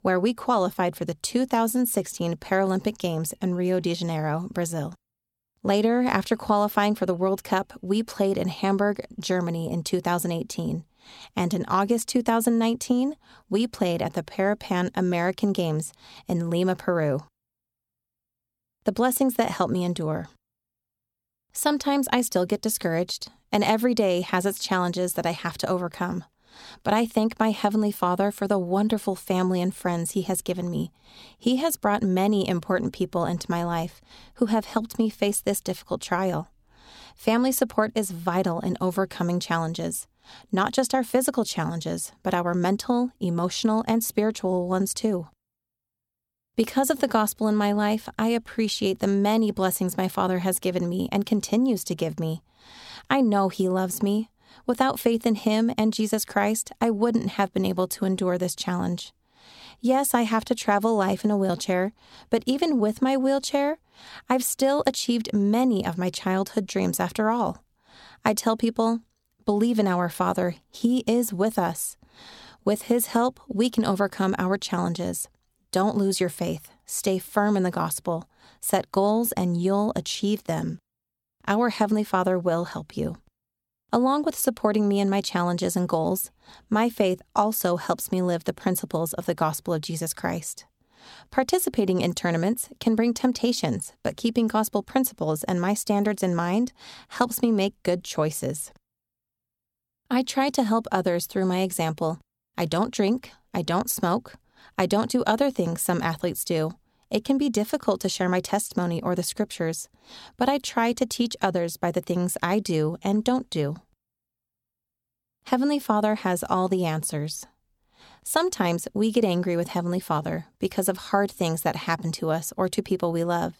where we qualified for the 2016 Paralympic Games in Rio de Janeiro, Brazil. Later, after qualifying for the World Cup, we played in Hamburg, Germany in 2018. And in August two thousand nineteen, we played at the Parapan American Games in Lima, Peru. The blessings that help me endure sometimes I still get discouraged, and every day has its challenges that I have to overcome. But I thank my heavenly Father for the wonderful family and friends he has given me. He has brought many important people into my life who have helped me face this difficult trial. Family support is vital in overcoming challenges. Not just our physical challenges, but our mental, emotional, and spiritual ones too. Because of the gospel in my life, I appreciate the many blessings my father has given me and continues to give me. I know he loves me. Without faith in him and Jesus Christ, I wouldn't have been able to endure this challenge. Yes, I have to travel life in a wheelchair, but even with my wheelchair, I've still achieved many of my childhood dreams after all. I tell people, Believe in our Father. He is with us. With His help, we can overcome our challenges. Don't lose your faith. Stay firm in the gospel. Set goals, and you'll achieve them. Our Heavenly Father will help you. Along with supporting me in my challenges and goals, my faith also helps me live the principles of the gospel of Jesus Christ. Participating in tournaments can bring temptations, but keeping gospel principles and my standards in mind helps me make good choices. I try to help others through my example. I don't drink. I don't smoke. I don't do other things some athletes do. It can be difficult to share my testimony or the scriptures, but I try to teach others by the things I do and don't do. Heavenly Father has all the answers. Sometimes we get angry with Heavenly Father because of hard things that happen to us or to people we love.